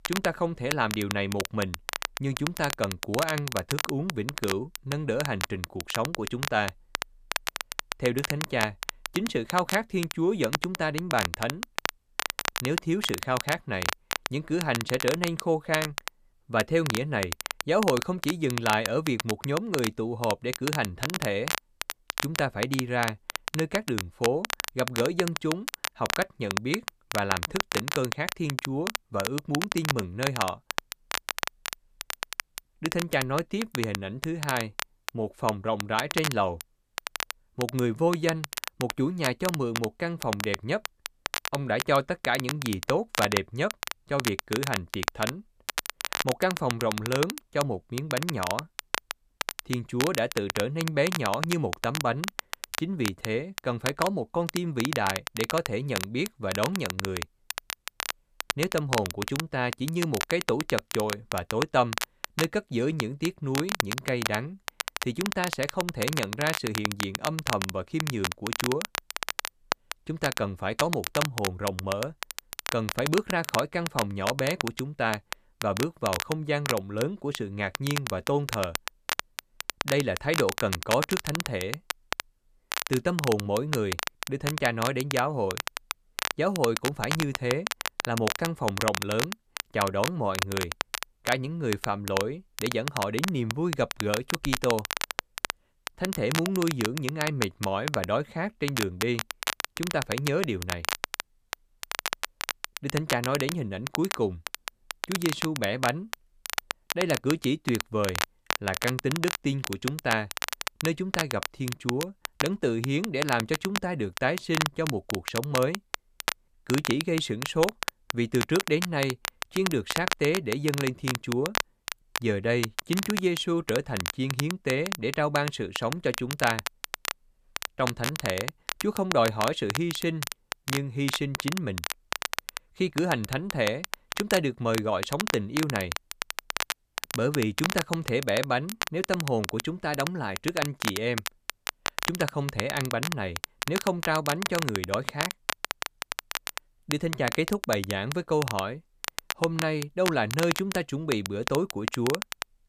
chúng ta không thể làm điều này một mình, nhưng chúng ta cần của ăn và thức uống vĩnh cửu nâng đỡ hành trình cuộc sống của chúng ta. Theo Đức Thánh Cha, chính sự khao khát Thiên Chúa dẫn chúng ta đến bàn thánh. Nếu thiếu sự khao khát này, những cử hành sẽ trở nên khô khan và theo nghĩa này, giáo hội không chỉ dừng lại ở việc một nhóm người tụ họp để cử hành thánh thể. Chúng ta phải đi ra, nơi các đường phố, gặp gỡ dân chúng, học cách nhận biết và làm thức tỉnh cơn khát Thiên Chúa và ước muốn tin mừng nơi họ. Đức Thánh Cha nói tiếp về hình ảnh thứ hai, một phòng rộng rãi trên lầu. Một người vô danh, một chủ nhà cho mượn một căn phòng đẹp nhất. Ông đã cho tất cả những gì tốt và đẹp nhất cho việc cử hành tiệc thánh. Một căn phòng rộng lớn cho một miếng bánh nhỏ. Thiên Chúa đã tự trở nên bé nhỏ như một tấm bánh. Chính vì thế, cần phải có một con tim vĩ đại để có thể nhận biết và đón nhận người. Nếu tâm hồn của chúng ta chỉ như một cái tủ chật chội và tối tâm, nơi cất giữa những tiếc núi, những cây đắng, thì chúng ta sẽ không thể nhận ra sự hiện diện âm thầm và khiêm nhường của Chúa. Chúng ta cần phải có một tâm hồn rộng mở, cần phải bước ra khỏi căn phòng nhỏ bé của chúng ta và bước vào không gian rộng lớn của sự ngạc nhiên và tôn thờ. Đây là thái độ cần có trước Thánh Thể. Từ tâm hồn mỗi người, Đức Thánh Cha nói đến giáo hội. Giáo hội cũng phải như thế, là một căn phòng rộng lớn, chào đón mọi người, cả những người phạm lỗi để dẫn họ đến niềm vui gặp gỡ Chúa Kitô. Tô. Thánh thể muốn nuôi dưỡng những ai mệt mỏi và đói khát trên đường đi. Chúng ta phải nhớ điều này. Đức Thánh Cha nói đến hình ảnh cuối cùng. Chúa Giêsu bẻ bánh. Đây là cử chỉ tuyệt vời, là căn tính đức tin của chúng ta, nơi chúng ta gặp Thiên Chúa, đấng tự hiến để làm cho chúng ta được tái sinh cho một cuộc sống mới. Cử chỉ gây sửng sốt, vì từ trước đến nay, chiến được sát tế để dâng lên Thiên Chúa, Giờ đây, chính Chúa Giêsu trở thành chiên hiến tế để trao ban sự sống cho chúng ta. Trong thánh thể, Chúa không đòi hỏi sự hy sinh, nhưng hy sinh chính mình. Khi cử hành thánh thể, chúng ta được mời gọi sống tình yêu này. Bởi vì chúng ta không thể bẻ bánh nếu tâm hồn của chúng ta đóng lại trước anh chị em. Chúng ta không thể ăn bánh này nếu không trao bánh cho người đói khác. Đi thanh trà kết thúc bài giảng với câu hỏi Hôm nay đâu là nơi chúng ta chuẩn bị bữa tối của Chúa.